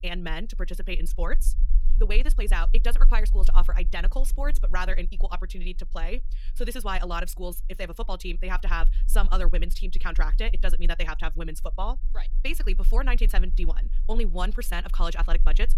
and men to participate in sports. The way this plays out, it doesn't require schools to offer identical sports, but rather an equal opportunity to play. So, this is why a lot of schools, if they have a football team, they have to have some other women's team to counteract it. It doesn't mean that they have to have women's football. Right. Basically, before 1971, only 1% of college athletic budgets